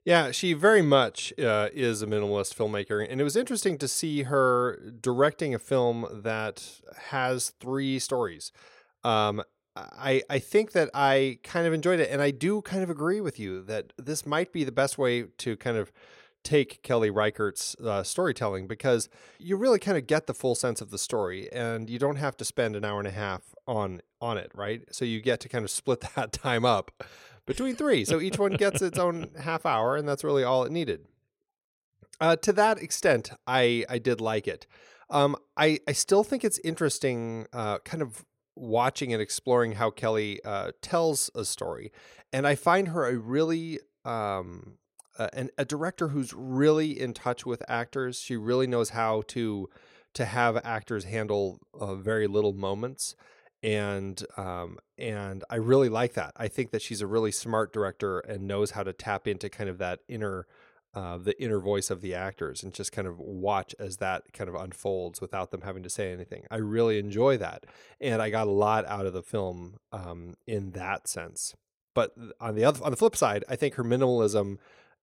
Yeah, she very much uh, is a minimalist filmmaker, and it was interesting to see her directing a film that has three stories. Um, I I think that I kind of enjoyed it, and I do kind of agree with you that this might be the best way to kind of take Kelly Reichert's uh, storytelling because you really kind of get the full sense of the story, and you don't have to spend an hour and a half on on it, right? So you get to kind of split that time up between three so each one gets its own half hour and that's really all it needed uh, to that extent i, I did like it um, I, I still think it's interesting uh, kind of watching and exploring how kelly uh, tells a story and i find her a really um, a, a director who's really in touch with actors she really knows how to to have actors handle uh, very little moments and, um, and I really like that. I think that she's a really smart director and knows how to tap into kind of that inner, uh, the inner voice of the actors, and just kind of watch as that kind of unfolds without them having to say anything. I really enjoy that, and I got a lot out of the film um, in that sense. But on the other, on the flip side, I think her minimalism